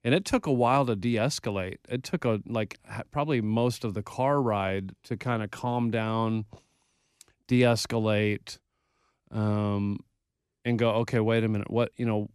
and it took a while to de-escalate it took a like probably most of the car ride to kind of calm down de-escalate um and go okay wait a minute what you know